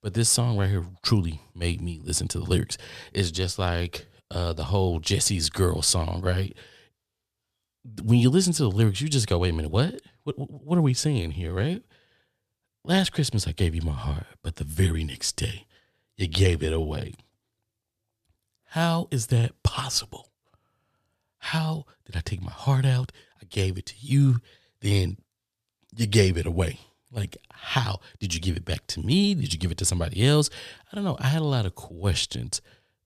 but this song right here truly made me listen to the lyrics. It's just like uh, the whole Jesse's Girl song, right? When you listen to the lyrics, you just go, wait a minute, what? what? What are we saying here, right? Last Christmas, I gave you my heart, but the very next day, you gave it away. How is that possible? How did I take my heart out? I gave it to you, then you gave it away. Like how did you give it back to me? Did you give it to somebody else? I don't know, I had a lot of questions.